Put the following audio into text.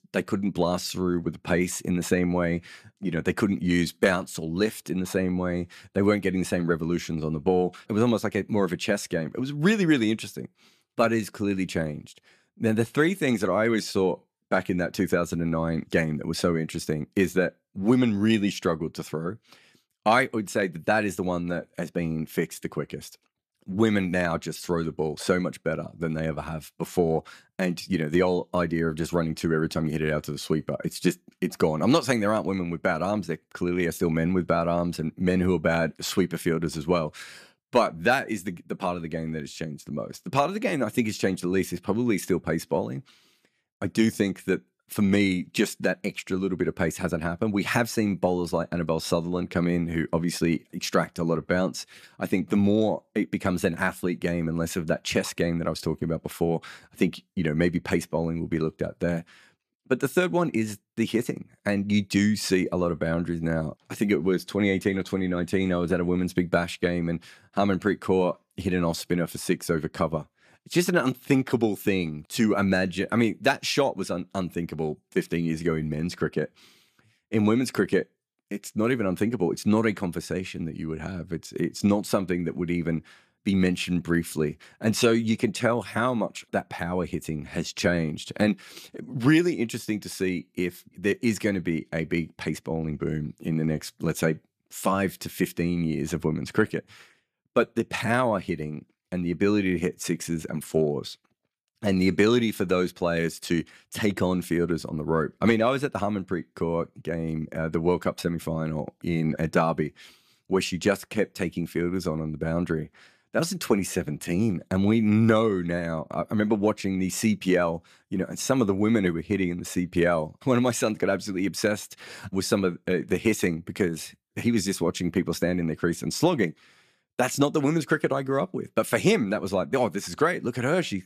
they couldn't blast through with the pace in the same way. You know, they couldn't use bounce or lift in the same way. They weren't getting the same revolutions on the ball. It was almost like a more of a chess game. It was really, really interesting, but it's clearly changed now. The three things that I always saw back in that 2009 game that was so interesting is that. Women really struggled to throw. I would say that that is the one that has been fixed the quickest. Women now just throw the ball so much better than they ever have before, and you know the old idea of just running two every time you hit it out to the sweeper—it's just—it's gone. I'm not saying there aren't women with bad arms; There clearly are still men with bad arms and men who are bad sweeper fielders as well. But that is the, the part of the game that has changed the most. The part of the game that I think has changed the least is probably still pace bowling. I do think that for me just that extra little bit of pace hasn't happened we have seen bowlers like annabelle sutherland come in who obviously extract a lot of bounce i think the more it becomes an athlete game and less of that chess game that i was talking about before i think you know maybe pace bowling will be looked at there but the third one is the hitting and you do see a lot of boundaries now i think it was 2018 or 2019 i was at a women's big bash game and Harmon Precourt hit an off spinner for six over cover it's just an unthinkable thing to imagine i mean that shot was un- unthinkable 15 years ago in men's cricket in women's cricket it's not even unthinkable it's not a conversation that you would have it's it's not something that would even be mentioned briefly and so you can tell how much that power hitting has changed and really interesting to see if there is going to be a big pace bowling boom in the next let's say 5 to 15 years of women's cricket but the power hitting and the ability to hit sixes and fours, and the ability for those players to take on fielders on the rope. I mean, I was at the Harman Court game, uh, the World Cup semi final in a derby where she just kept taking fielders on on the boundary. That was in 2017. And we know now. I, I remember watching the CPL, you know, and some of the women who were hitting in the CPL. One of my sons got absolutely obsessed with some of uh, the hitting because he was just watching people stand in their crease and slogging. That's not the women's cricket I grew up with. But for him, that was like, oh, this is great. Look at her. She